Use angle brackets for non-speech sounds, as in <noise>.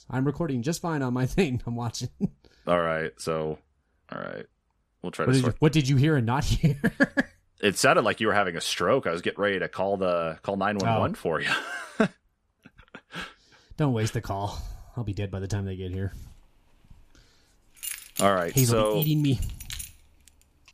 I'm recording just fine on my thing. I'm watching. All right, so, all right, we'll try start... What did you hear and not hear? <laughs> it sounded like you were having a stroke. I was getting ready to call the call nine one one for you. <laughs> don't waste the call. I'll be dead by the time they get here. All right, he's so, eating me